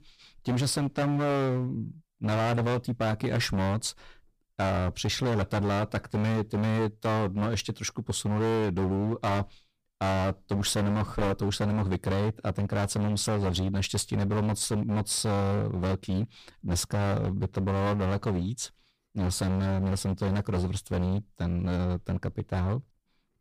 tím, že jsem tam naládoval ty páky až moc, a přišly letadla, tak ty mi, ty mi to dno ještě trošku posunuli dolů a, a to už se nemohl nemoh vykrejt A tenkrát jsem ho musel zavřít. Naštěstí nebylo moc, moc velký. Dneska by to bylo daleko víc. Měl jsem, měl jsem to jinak rozvrstvený, ten, ten kapitál.